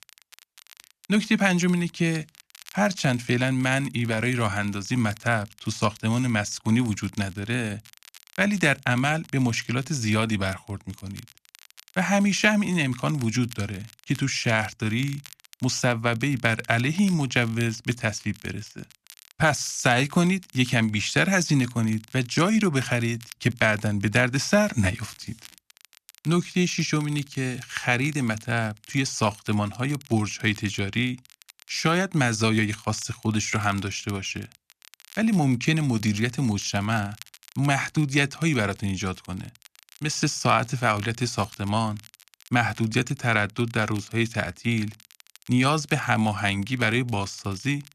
نکته پنجم اینه که هرچند فعلا من ای برای راه اندازی متب تو ساختمان مسکونی وجود نداره ولی در عمل به مشکلات زیادی برخورد می کنید و همیشه هم این امکان وجود داره که تو شهرداری مصوبه بر علیه این مجوز به تصویب برسه. پس سعی کنید یکم بیشتر هزینه کنید و جایی رو بخرید که بعدا به درد سر نیفتید. نکته شیشم اینه که خرید مطب توی ساختمان های برج های تجاری شاید مزایای خاص خودش رو هم داشته باشه ولی ممکن مدیریت مجتمع محدودیت هایی براتون ایجاد کنه مثل ساعت فعالیت ساختمان محدودیت تردد در روزهای تعطیل نیاز به هماهنگی برای بازسازی